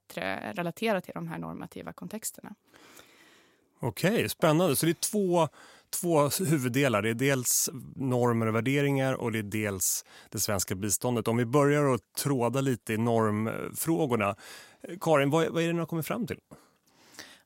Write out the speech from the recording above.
relatera till de här normativa kontexterna? Okej, okay, spännande. Så det är två, två huvuddelar. Det är dels normer och värderingar och det är dels det svenska biståndet. Om vi börjar att tråda lite i normfrågorna. Karin, vad är det ni har kommit fram till?